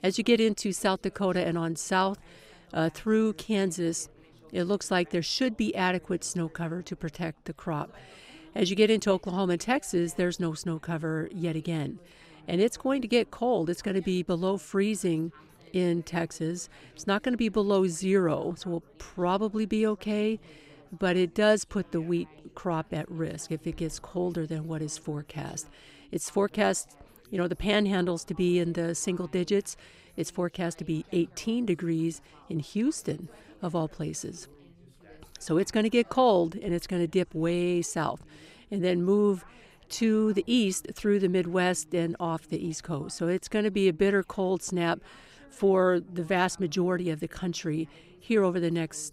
As you get into South Dakota and on south uh, through Kansas, it looks like there should be adequate snow cover to protect the crop. As you get into Oklahoma and Texas, there's no snow cover yet again. And it's going to get cold. It's going to be below freezing in Texas. It's not going to be below zero, so we'll probably be okay. But it does put the wheat crop at risk if it gets colder than what is forecast. It's forecast, you know, the Panhandles to be in the single digits. It's forecast to be 18 degrees in Houston, of all places. So it's going to get cold, and it's going to dip way south, and then move to the east through the midwest and off the east coast. So it's going to be a bitter cold snap for the vast majority of the country here over the next